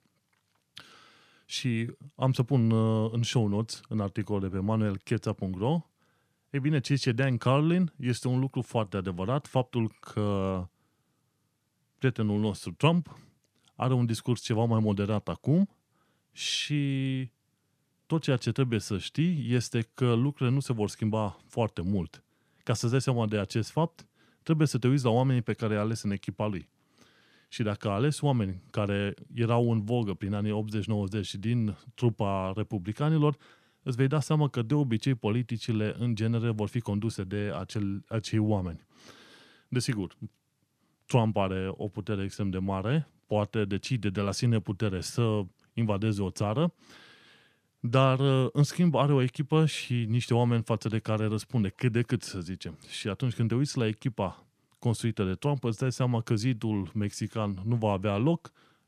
Și am să pun în show notes, în articolul de pe Manuel Ketza.ro, e bine, ce zice Dan Carlin, este un lucru foarte adevărat, faptul că prietenul nostru Trump are un discurs ceva mai moderat acum și tot ceea ce trebuie să știi este că lucrurile nu se vor schimba foarte mult. Ca să-ți dai seama de acest fapt, trebuie să te uiți la oamenii pe care ai ales în echipa lui. Și dacă a ales oameni care erau în vogă prin anii 80-90 și din trupa republicanilor, îți vei da seama că de obicei politicile în genere vor fi conduse de acei oameni. Desigur, Trump are o putere extrem de mare, poate decide de la sine putere să invadeze o țară, dar, în schimb, are o echipă și niște oameni față de care răspunde, cât de cât, să zicem. Și atunci când te uiți la echipa construită de Trump, îți dai seama că zidul mexican nu va avea loc